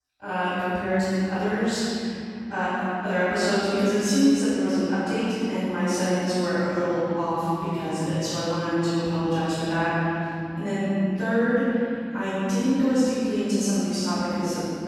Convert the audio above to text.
uh, compared to the others. Uh, other episodes because it seems that there was an update and my settings were a little off because of it. So I wanted to apologize for that. And then third, I didn't go as deeply into some of these topics as